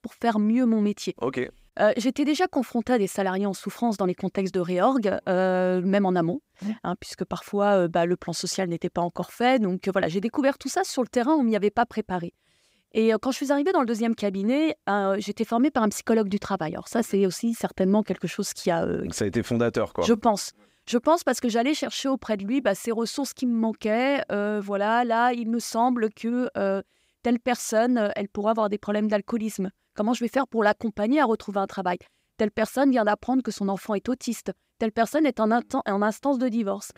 pour faire mieux mon métier. Okay. Euh, j'étais déjà confronté à des salariés en souffrance dans les contextes de réorg, euh, même en amont, oui. hein, puisque parfois euh, bah, le plan social n'était pas encore fait. Donc euh, voilà, j'ai découvert tout ça sur le terrain où on m'y avait pas préparé. Et euh, quand je suis arrivé dans le deuxième cabinet, euh, j'étais formé par un psychologue du travail. Alors ça, c'est aussi certainement quelque chose qui a. Euh, donc ça a été fondateur, quoi. Je pense. Je pense parce que j'allais chercher auprès de lui bah, ces ressources qui me manquaient. Euh, voilà, là, il me semble que euh, telle personne, elle pourrait avoir des problèmes d'alcoolisme. Comment je vais faire pour l'accompagner à retrouver un travail Telle personne vient d'apprendre que son enfant est autiste. Telle personne est en, int- en instance de divorce.